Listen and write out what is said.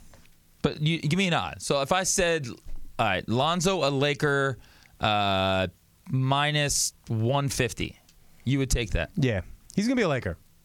But you, give me an odd. So if I said, all right, Lonzo a Laker uh, minus one fifty, you would take that. Yeah, he's gonna be a Laker.